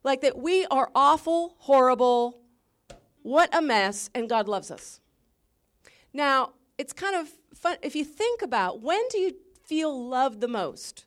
Like that we are awful, horrible, what a mess and God loves us. Now, it's kind of fun if you think about when do you feel loved the most?